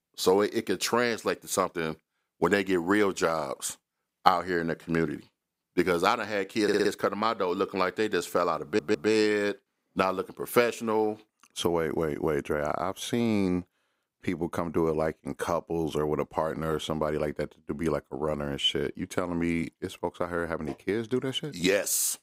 so it, it can translate to something when they get real jobs out here in the community. Because I done had kids cutting my dough looking like they just fell out of bed, not looking professional. So wait, wait, wait, Dre, I, I've seen people come do it like in couples or with a partner or somebody like that to, to be like a runner and shit. You telling me is folks out here have any kids do that shit? Yes.